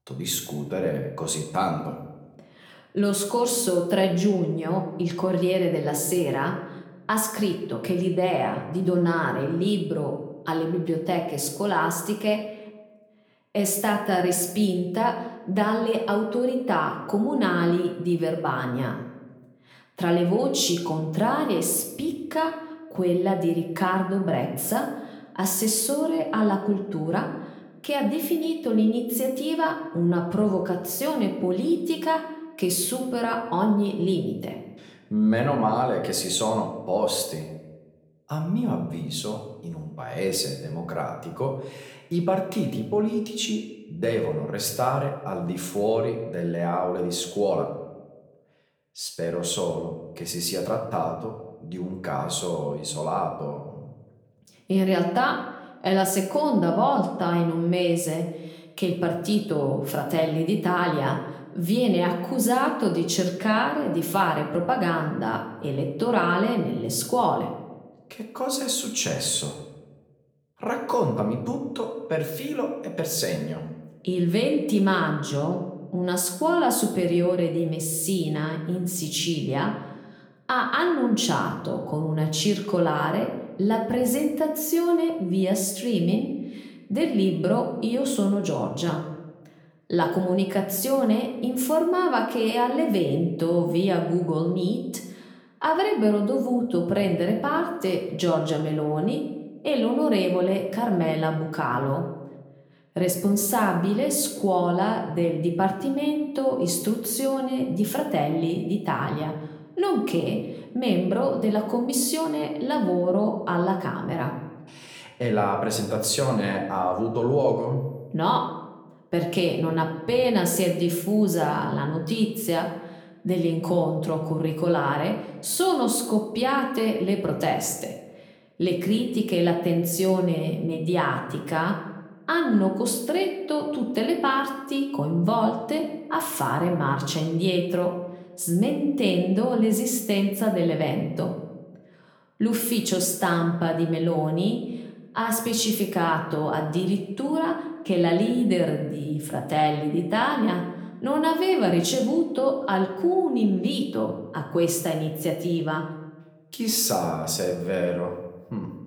discutere così tanto. Lo scorso 3 giugno il Corriere della Sera ha scritto che l'idea di donare il libro alle biblioteche scolastiche è stata respinta dalle autorità comunali di Verbania. Tra le voci contrarie spicca quella di Riccardo Brezza, assessore alla cultura, che ha definito l'iniziativa una provocazione politica che supera ogni limite. Meno male che si sono opposti. A mio avviso, in un paese democratico, i partiti politici devono restare al di fuori delle aule di scuola. Spero solo che si sia trattato di un caso isolato. In realtà è la seconda volta in un mese che il partito Fratelli d'Italia viene accusato di cercare di fare propaganda elettorale nelle scuole. Che cosa è successo? Raccontami tutto per filo e per segno. Il 20 maggio... Una scuola superiore di Messina in Sicilia ha annunciato con una circolare la presentazione via streaming del libro Io sono Giorgia. La comunicazione informava che all'evento via Google Meet avrebbero dovuto prendere parte Giorgia Meloni e l'onorevole Carmela Bucalo. Responsabile scuola del Dipartimento Istruzione di Fratelli d'Italia, nonché membro della commissione lavoro alla Camera. E la presentazione ha avuto luogo? No, perché non appena si è diffusa la notizia dell'incontro curricolare sono scoppiate le proteste. Le critiche e l'attenzione mediatica. Hanno costretto tutte le parti coinvolte a fare marcia indietro, smentendo l'esistenza dell'evento. L'ufficio stampa di Meloni ha specificato addirittura che la leader di Fratelli d'Italia non aveva ricevuto alcun invito a questa iniziativa. Chissà se è vero. Hmm.